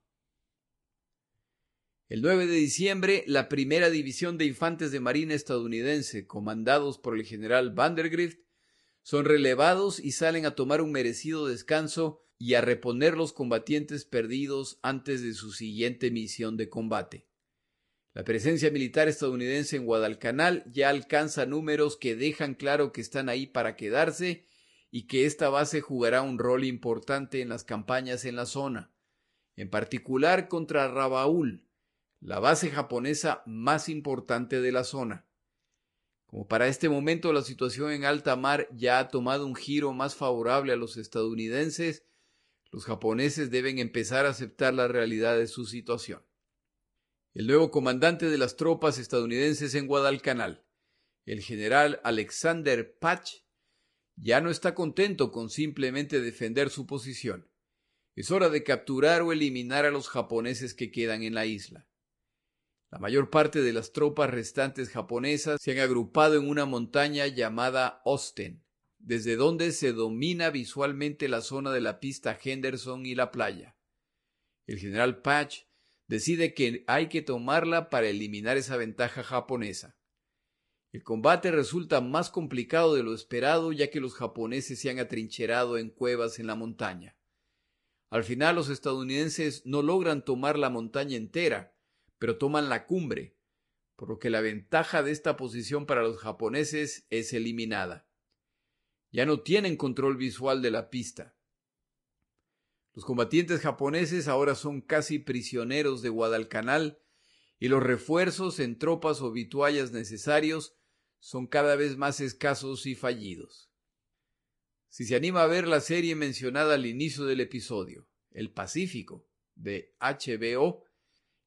El 9 de diciembre, la Primera División de Infantes de Marina estadounidense, comandados por el general Vandergrift, son relevados y salen a tomar un merecido descanso y a reponer los combatientes perdidos antes de su siguiente misión de combate. La presencia militar estadounidense en Guadalcanal ya alcanza números que dejan claro que están ahí para quedarse y que esta base jugará un rol importante en las campañas en la zona, en particular contra Rabaul, la base japonesa más importante de la zona. Como para este momento la situación en alta mar ya ha tomado un giro más favorable a los estadounidenses, los japoneses deben empezar a aceptar la realidad de su situación. El nuevo comandante de las tropas estadounidenses en Guadalcanal, el general Alexander Patch, ya no está contento con simplemente defender su posición. Es hora de capturar o eliminar a los japoneses que quedan en la isla. La mayor parte de las tropas restantes japonesas se han agrupado en una montaña llamada Osten, desde donde se domina visualmente la zona de la pista Henderson y la playa. El general Patch decide que hay que tomarla para eliminar esa ventaja japonesa. El combate resulta más complicado de lo esperado ya que los japoneses se han atrincherado en cuevas en la montaña. Al final los estadounidenses no logran tomar la montaña entera, pero toman la cumbre, por lo que la ventaja de esta posición para los japoneses es eliminada. Ya no tienen control visual de la pista. Los combatientes japoneses ahora son casi prisioneros de Guadalcanal y los refuerzos en tropas o vituallas necesarios son cada vez más escasos y fallidos. Si se anima a ver la serie mencionada al inicio del episodio, El Pacífico, de HBO,